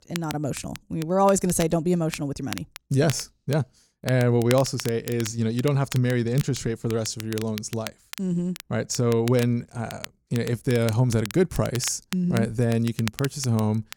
and not emotional. I mean, we're always going to say, don't be emotional with your money. Yes. Yeah. And what we also say is, you know, you don't have to marry the interest rate for the rest of your loan's life. Mm-hmm. Right. So, when, uh, you know, if the home's at a good price, mm-hmm. right, then you can purchase a home.